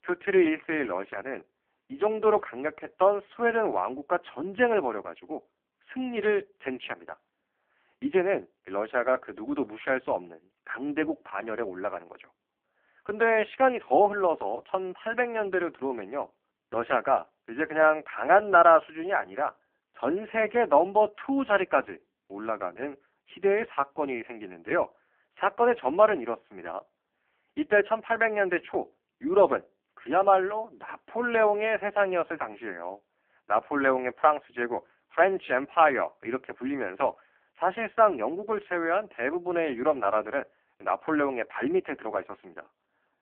표트리일세의 러시아는 이 정도로 강력했던 스웨덴 왕국과 전쟁을 벌여가지고 승리를 쟁취합니다. 이제는 러시아가 그 누구도 무시할 수 없는 강대국 반열에 올라가는 거죠. 근데 시간이 더 흘러서 1 8 0 0년대로 들어오면요. 러시아가 이제 그냥 강한 나라 수준이 아니라 전 세계 넘버 2 자리까지 올라가는 희대의 사건이 생기는데요. 사건의 전말은 이렇습니다. 이때 1800년대 초 유럽은 그야말로 나폴레옹의 세상이었을 당시에요 나폴레옹의 프랑스 제국 French Empire 이렇게 불리면서 사실상 영국을 제외한 대부분의 유럽 나라들은 나폴레옹의 발밑에 들어가 있었습니다.